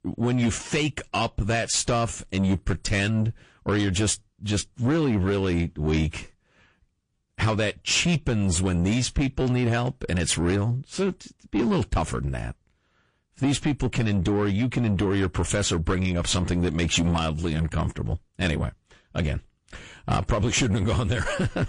When you fake up that stuff and you pretend or you're just just really, really weak, how that cheapens when these people need help and it's real. So be a little tougher than that. If these people can endure, you can endure your professor bringing up something that makes you mildly uncomfortable. anyway, again, uh, probably shouldn't have gone there.